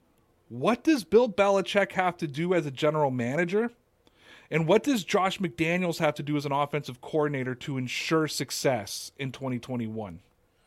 what does Bill Belichick have to do as a general manager and what does Josh McDaniels have to do as an offensive coordinator to ensure success in